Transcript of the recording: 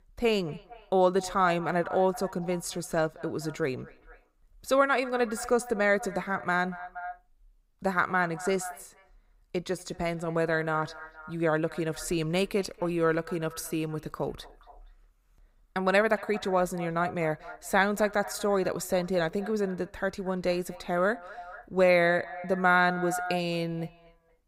thing all the time, and had also convinced herself it was a dream. So we're not even going to discuss the merits of the Hat Man. The Hat Man exists. It just depends on whether or not you are lucky enough to see him naked, or you are lucky enough to see him with a coat. And whatever that creature was in your nightmare sounds like that story that was sent in. I think it was in the Thirty-One Days of Terror where the man was in